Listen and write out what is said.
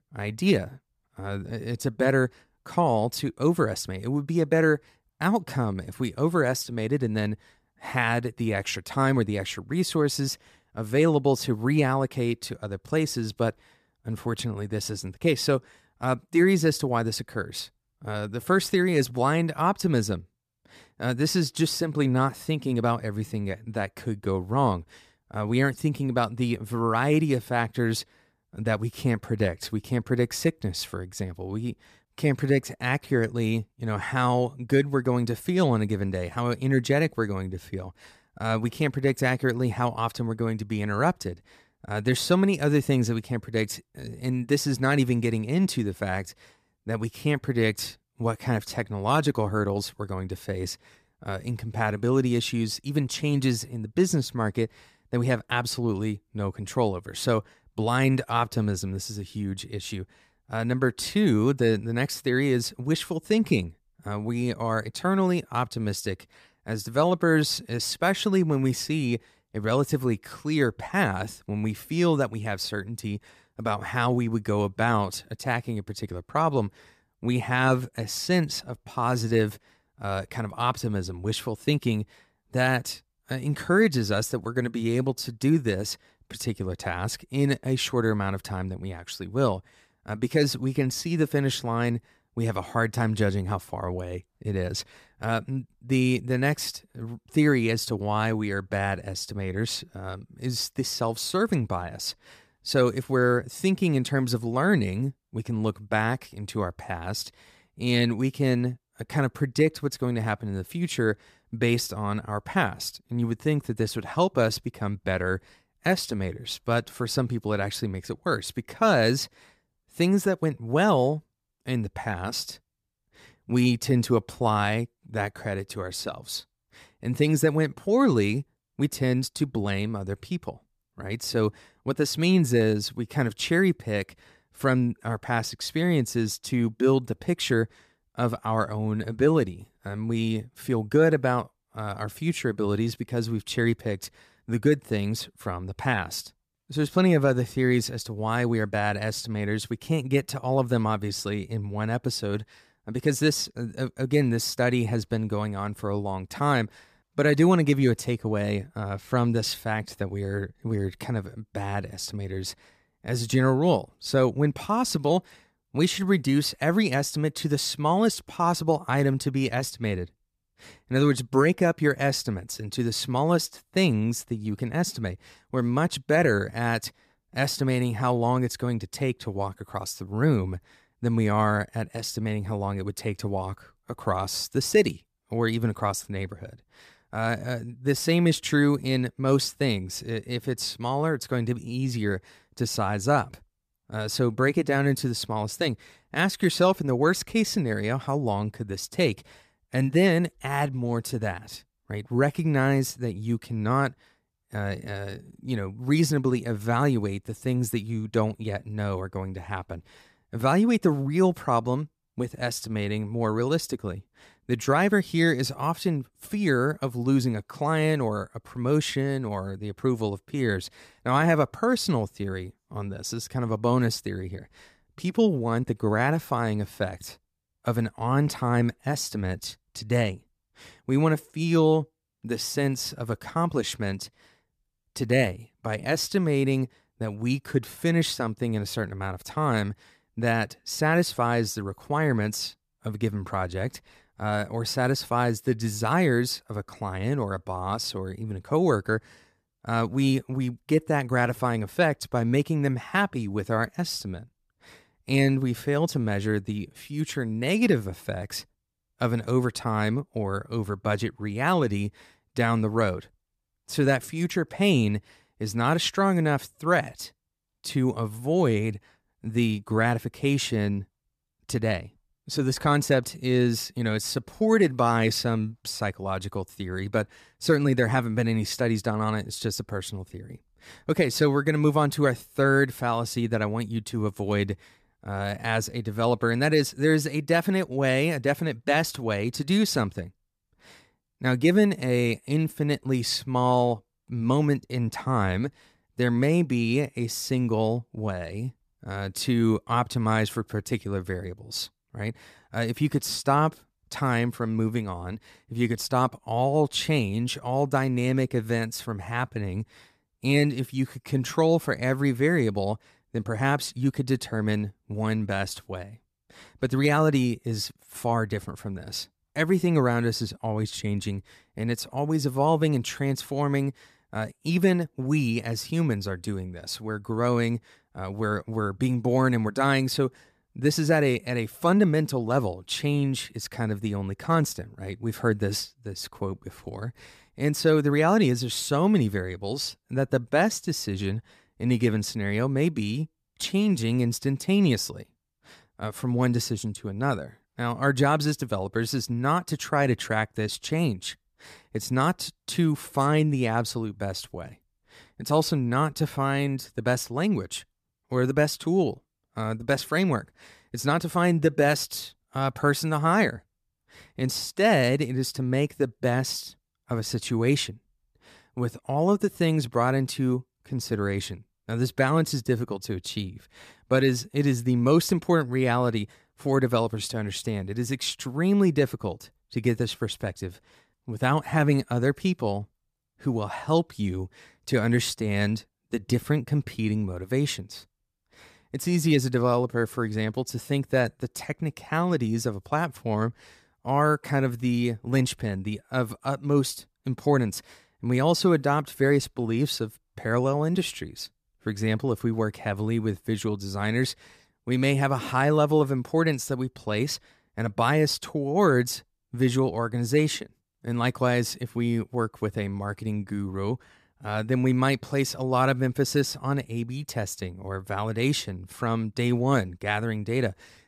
idea. Uh, it's a better Call to overestimate. It would be a better outcome if we overestimated and then had the extra time or the extra resources available to reallocate to other places. But unfortunately, this isn't the case. So, uh, theories as to why this occurs. Uh, the first theory is blind optimism. Uh, this is just simply not thinking about everything that could go wrong. Uh, we aren't thinking about the variety of factors that we can't predict. We can't predict sickness, for example. We can't predict accurately you know how good we're going to feel on a given day how energetic we're going to feel uh, we can't predict accurately how often we're going to be interrupted uh, there's so many other things that we can't predict and this is not even getting into the fact that we can't predict what kind of technological hurdles we're going to face uh, incompatibility issues even changes in the business market that we have absolutely no control over so blind optimism this is a huge issue uh, number two, the, the next theory is wishful thinking. Uh, we are eternally optimistic as developers, especially when we see a relatively clear path, when we feel that we have certainty about how we would go about attacking a particular problem, we have a sense of positive uh, kind of optimism, wishful thinking that uh, encourages us that we're going to be able to do this particular task in a shorter amount of time than we actually will. Uh, because we can see the finish line, we have a hard time judging how far away it is. Uh, the the next theory as to why we are bad estimators um, is the self-serving bias. So if we're thinking in terms of learning, we can look back into our past, and we can uh, kind of predict what's going to happen in the future based on our past. And you would think that this would help us become better estimators, but for some people, it actually makes it worse because Things that went well in the past, we tend to apply that credit to ourselves. And things that went poorly, we tend to blame other people, right? So, what this means is we kind of cherry pick from our past experiences to build the picture of our own ability. And we feel good about uh, our future abilities because we've cherry picked the good things from the past so there's plenty of other theories as to why we are bad estimators we can't get to all of them obviously in one episode because this again this study has been going on for a long time but i do want to give you a takeaway uh, from this fact that we are we are kind of bad estimators as a general rule so when possible we should reduce every estimate to the smallest possible item to be estimated in other words, break up your estimates into the smallest things that you can estimate. We're much better at estimating how long it's going to take to walk across the room than we are at estimating how long it would take to walk across the city or even across the neighborhood. Uh, uh, the same is true in most things. If it's smaller, it's going to be easier to size up. Uh, so break it down into the smallest thing. Ask yourself, in the worst case scenario, how long could this take? And then add more to that, right? Recognize that you cannot uh, uh, you know, reasonably evaluate the things that you don't yet know are going to happen. Evaluate the real problem with estimating more realistically. The driver here is often fear of losing a client or a promotion or the approval of peers. Now, I have a personal theory on this. This is kind of a bonus theory here. People want the gratifying effect of an on-time estimate today we want to feel the sense of accomplishment today by estimating that we could finish something in a certain amount of time that satisfies the requirements of a given project uh, or satisfies the desires of a client or a boss or even a coworker uh, we we get that gratifying effect by making them happy with our estimate and we fail to measure the future negative effects of an overtime or over budget reality down the road. So that future pain is not a strong enough threat to avoid the gratification today. So this concept is, you know, it's supported by some psychological theory, but certainly there haven't been any studies done on it. It's just a personal theory. Okay, so we're gonna move on to our third fallacy that I want you to avoid. Uh, as a developer and that is there's is a definite way a definite best way to do something now given a infinitely small moment in time there may be a single way uh, to optimize for particular variables right uh, if you could stop time from moving on if you could stop all change all dynamic events from happening and if you could control for every variable then perhaps you could determine one best way but the reality is far different from this everything around us is always changing and it's always evolving and transforming uh, even we as humans are doing this we're growing uh, we're we're being born and we're dying so this is at a at a fundamental level change is kind of the only constant right we've heard this this quote before and so the reality is there's so many variables that the best decision any given scenario may be changing instantaneously uh, from one decision to another. Now, our jobs as developers is not to try to track this change. It's not to find the absolute best way. It's also not to find the best language or the best tool, uh, the best framework. It's not to find the best uh, person to hire. Instead, it is to make the best of a situation with all of the things brought into consideration now this balance is difficult to achieve but is it is the most important reality for developers to understand it is extremely difficult to get this perspective without having other people who will help you to understand the different competing motivations it's easy as a developer for example to think that the technicalities of a platform are kind of the linchpin the of utmost importance and we also adopt various beliefs of Parallel industries. For example, if we work heavily with visual designers, we may have a high level of importance that we place and a bias towards visual organization. And likewise, if we work with a marketing guru, uh, then we might place a lot of emphasis on A B testing or validation from day one, gathering data.